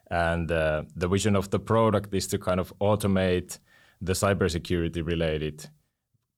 and uh, the vision of the product is to kind of automate the cybersecurity related